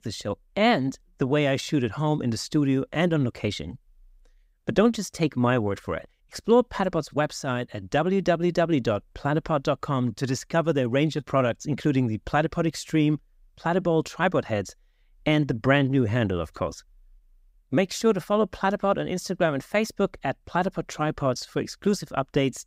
the show and the way I shoot at home in the studio and on location. But don't just take my word for it. Explore Platypod's website at www.platypod.com to discover their range of products, including the Platypod Extreme, Platybol Tripod Heads, and the brand new handle, of course. Make sure to follow Platypod on Instagram and Facebook at Platypod Tripods for exclusive updates,